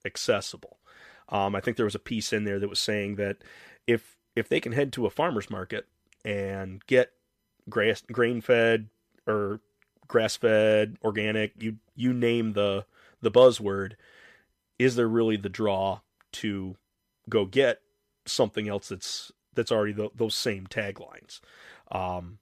accessible. Um, I think there was a piece in there that was saying that if if they can head to a farmers market and get grass, grain-fed or grass-fed organic, you you name the the buzzword. Is there really the draw to go get something else that's that's already the, those same taglines? Um,